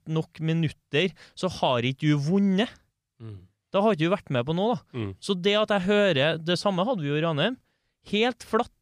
nok minutter, så har ikke du vunnet'. Mm. Da har ikke du vært med på noe, da. Mm. Så det at jeg hører Det samme hadde vi jo i Ranheim. Helt flatt